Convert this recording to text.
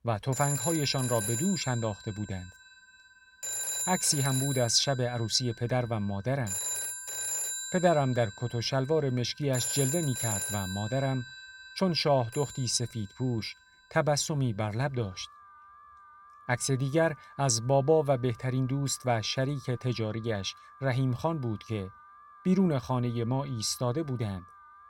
و توفنگ هایشان را به دوش انداخته بودند عکسی هم بود از شب عروسی پدر و مادرم. پدرم در کت و شلوار مشکیش جلوه می کرد و مادرم چون شاه دختی سفید پوش تبسمی بر لب داشت. عکس دیگر از بابا و بهترین دوست و شریک تجاریش رحیم خان بود که بیرون خانه ما ایستاده بودند